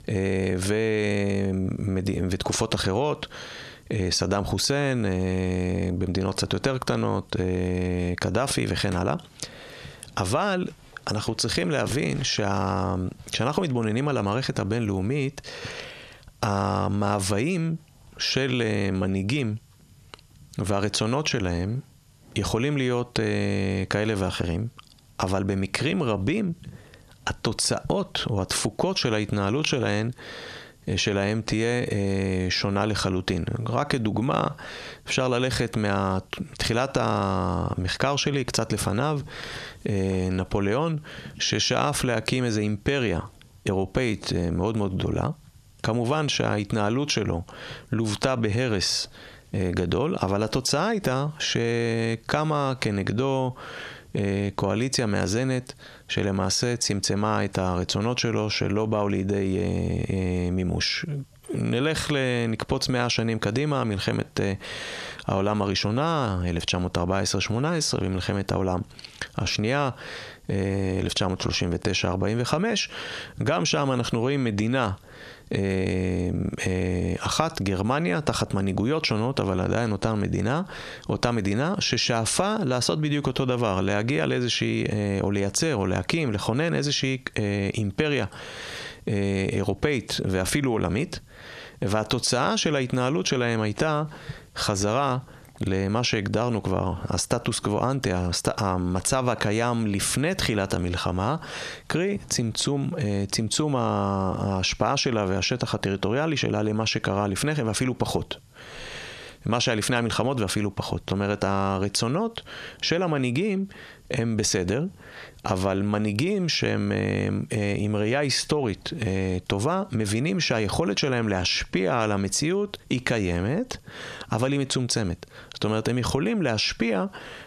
ומד... ותקופות אחרות, סדאם חוסיין, במדינות קצת יותר קטנות, קדאפי וכן הלאה. אבל אנחנו צריכים להבין שה... כשאנחנו מתבוננים על המערכת הבינלאומית, המאוויים של מנהיגים והרצונות שלהם יכולים להיות כאלה ואחרים, אבל במקרים רבים, התוצאות או התפוקות של ההתנהלות שלהם תהיה שונה לחלוטין. רק כדוגמה, אפשר ללכת מתחילת מה... המחקר שלי, קצת לפניו, נפוליאון. ששאף להקים איזו אימפריה אירופאית מאוד מאוד גדולה. כמובן שההתנהלות שלו לוותה בהרס גדול, אבל התוצאה הייתה שקמה כנגדו קואליציה מאזנת, שלמעשה צמצמה את הרצונות שלו, שלא באו לידי מימוש. נלך, לנקפוץ מאה שנים קדימה, מלחמת העולם הראשונה, 1914-18, ומלחמת העולם השנייה. 1939-45, גם שם אנחנו רואים מדינה אחת, גרמניה, תחת מנהיגויות שונות, אבל עדיין אותה מדינה, אותה מדינה ששאפה לעשות בדיוק אותו דבר, להגיע לאיזושהי, או לייצר, או להקים, לכונן איזושהי אימפריה אירופאית ואפילו עולמית, והתוצאה של ההתנהלות שלהם הייתה חזרה... למה שהגדרנו כבר, הסטטוס קוו אנטה, הסט... המצב הקיים לפני תחילת המלחמה, קרי צמצום, צמצום ההשפעה שלה והשטח הטריטוריאלי שלה למה שקרה לפני כן, ואפילו פחות. מה שהיה לפני המלחמות ואפילו פחות. זאת אומרת, הרצונות של המנהיגים הם בסדר, אבל מנהיגים שהם עם ראייה היסטורית טובה, מבינים שהיכולת שלהם להשפיע על המציאות היא קיימת, אבל היא מצומצמת. זאת אומרת, הם יכולים להשפיע